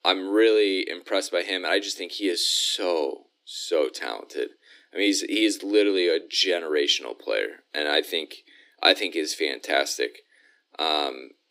I'm really impressed by him. and I just think he is so, so talented. I mean, he's he is literally a generational player. And I think I think is fantastic. Um,